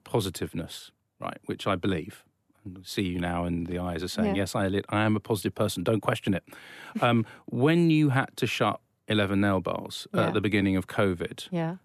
positiveness, right? Which I believe. See you now, and the eyes are saying, yeah. Yes, I, I am a positive person. Don't question it. Um, when you had to shut 11 nail bars at yeah. the beginning of COVID, yeah.